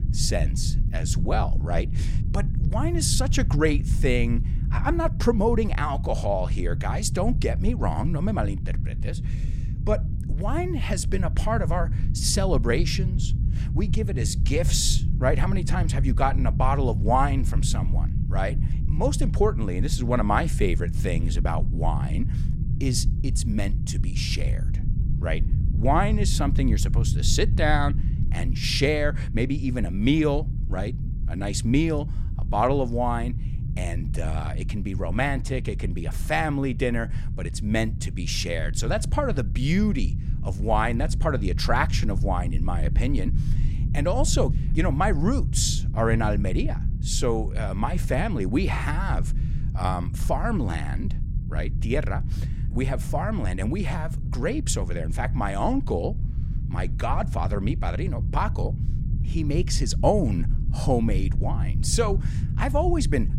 Sense as well, right? But wine is such a great thing. I'm not promoting alcohol here, guys. Don't get me wrong. No me malinterpretes. But wine has been a part of our celebrations. We give it as gifts, right? How many times have you gotten a bottle of wine from someone, right? Most importantly, and this is one of my favorite things about wine, is it's meant to be shared, right? Wine is something you're supposed to sit down. And share, maybe even a meal, right? A nice meal, a bottle of wine, and uh, it can be romantic, it can be a family dinner, but it's meant to be shared. So that's part of the beauty of wine. That's part of the attraction of wine, in my opinion. And also, you know, my roots are in Almeria. So uh, my family, we have um, farmland, right? Tierra. We have farmland and we have grapes over there. In fact, my uncle, my godfather, mi padrino, Paco, he makes his own homemade wine. So I've always been